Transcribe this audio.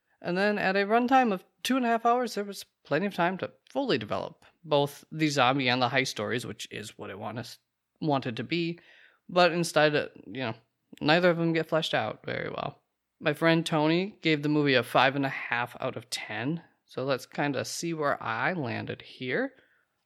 and then at a runtime of two and a half hours there was plenty of time to Fully develop both the zombie and the high stories, which is what it wanted to be, but instead, you know, neither of them get fleshed out very well. My friend Tony gave the movie a 5.5 out of 10, so let's kind of see where I landed here.